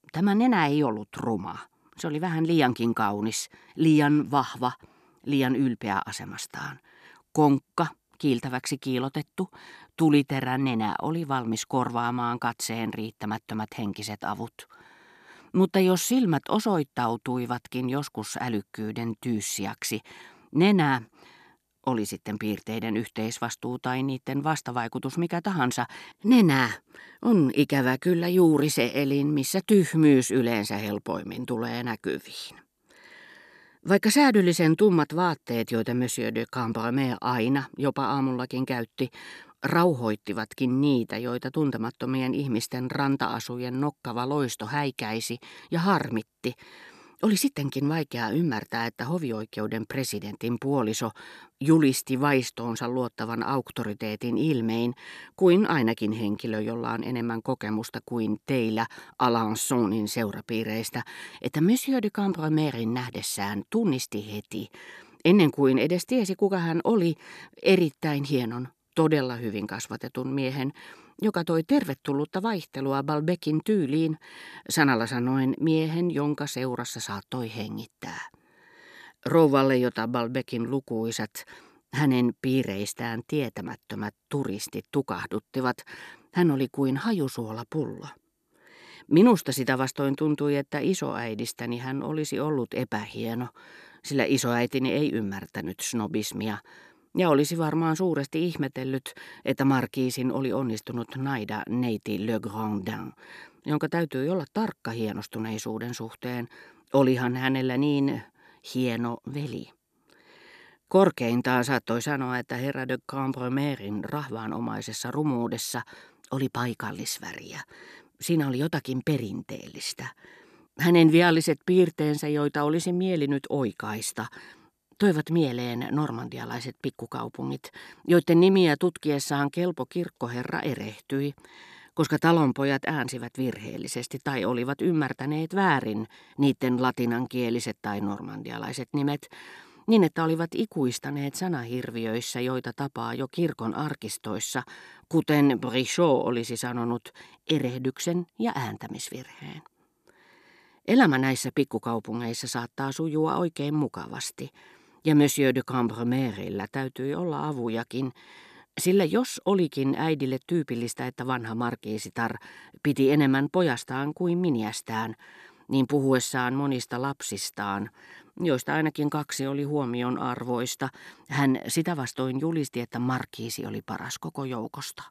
Tämä nenä ei ollut ruma. Se oli vähän liiankin kaunis, liian vahva, liian ylpeä asemastaan. Konkka kiiltäväksi kiilotettu, tuli terä nenä oli valmis korvaamaan katseen riittämättömät henkiset avut. Mutta jos silmät osoittautuivatkin joskus älykkyyden tyyssiäksi, nenä oli sitten piirteiden yhteisvastuu tai niiden vastavaikutus mikä tahansa. Nenä on ikävä kyllä juuri se elin, missä tyhmyys yleensä helpoimmin tulee näkyviin. Vaikka säädyllisen tummat vaatteet, joita Monsieur de Campalme aina, jopa aamullakin käytti, Rauhoittivatkin niitä, joita tuntemattomien ihmisten ranta-asujen nokkava loisto häikäisi ja harmitti. Oli sittenkin vaikeaa ymmärtää, että Hovioikeuden presidentin puoliso julisti vaistoonsa luottavan auktoriteetin ilmein, kuin ainakin henkilö, jolla on enemmän kokemusta kuin teillä Alansonin seurapiireistä, että Monsieur de Cambromere nähdessään tunnisti heti, ennen kuin edes tiesi kuka hän oli, erittäin hienon. Todella hyvin kasvatetun miehen, joka toi tervetullutta vaihtelua Balbekin tyyliin, sanalla sanoen miehen, jonka seurassa saattoi hengittää. Rouvalle, jota Balbekin lukuisat hänen piireistään tietämättömät turistit tukahduttivat, hän oli kuin hajusuola pullo. Minusta sitä vastoin tuntui, että isoäidistäni hän olisi ollut epähieno, sillä isoäitini ei ymmärtänyt snobismia ja olisi varmaan suuresti ihmetellyt, että markiisin oli onnistunut naida neiti Le Grandin, jonka täytyy olla tarkka hienostuneisuuden suhteen. Olihan hänellä niin hieno veli. Korkeintaan saattoi sanoa, että herra de Cambromerin rahvaanomaisessa rumuudessa oli paikallisväriä. Siinä oli jotakin perinteellistä. Hänen vialliset piirteensä, joita olisi mielinyt oikaista, toivat mieleen normandialaiset pikkukaupungit, joiden nimiä tutkiessaan kelpo kirkkoherra erehtyi, koska talonpojat äänsivät virheellisesti tai olivat ymmärtäneet väärin niiden latinankieliset tai normandialaiset nimet, niin että olivat ikuistaneet sanahirviöissä, joita tapaa jo kirkon arkistoissa, kuten Brichot olisi sanonut, erehdyksen ja ääntämisvirheen. Elämä näissä pikkukaupungeissa saattaa sujua oikein mukavasti – ja Monsieur de Cambromereillä täytyi olla avujakin, sillä jos olikin äidille tyypillistä, että vanha markiisitar piti enemmän pojastaan kuin miniästään, niin puhuessaan monista lapsistaan, joista ainakin kaksi oli huomion arvoista, hän sitä vastoin julisti, että markiisi oli paras koko joukosta.